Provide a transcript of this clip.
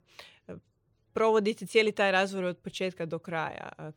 uh, provodite cijeli taj razvoj od početka do kraja, uh,